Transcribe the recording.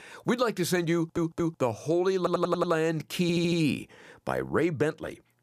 we'd like to send you The Holy Land Key by Ray Bentley.